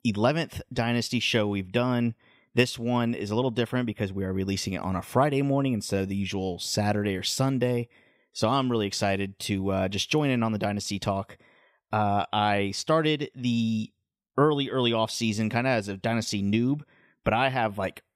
11th Dynasty show we've done. This one is a little different because we are releasing it on a Friday morning instead of the usual Saturday or Sunday. So I'm really excited to uh, just join in on the Dynasty Talk. Uh, I started the early, early off season kind of as a dynasty noob, but I have like